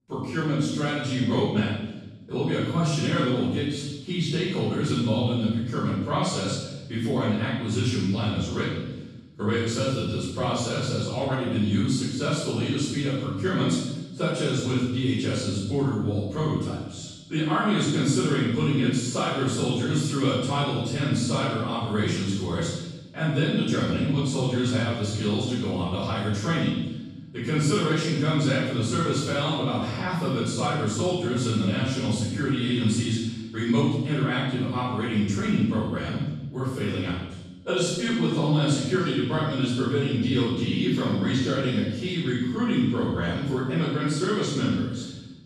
procurement strategy roadmap. It will be a questionnaire that will get key stakeholders involved in the procurement process before an acquisition plan is written. Correa says that this process has already been used successfully to speed up procurements, such as with DHS's border wall prototypes. The Army is considering putting its cyber soldiers through a Title X cyber operations course and then determining what soldiers have the skills to go on to higher training. The consideration comes after the service found about half of its cyber soldiers in the National Security Agency's Remote Interactive Operating Training Program were failing out. A dispute with the Homeland Security Department is preventing DOD from restarting a key recruiting program for immigrant service members.